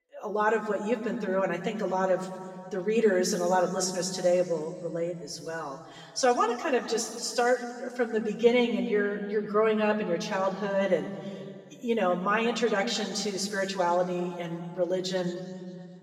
a lot of what you've been through, and I think a lot of the readers and a lot of listeners today will relate as well. So I want to kind of just start from the beginning, and your your growing up and your childhood, and you know, my introduction to spirituality and religion